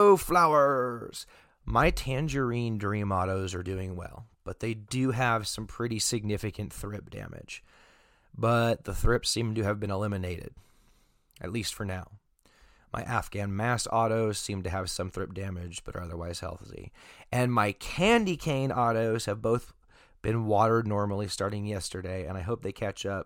flowers my tangerine dream autos are doing well but they do have some pretty significant thrip damage but the thrips seem to have been eliminated, at least for now. My Afghan mass autos seem to have some thrip damage, but are otherwise healthy. And my candy cane autos have both been watered normally starting yesterday, and I hope they catch up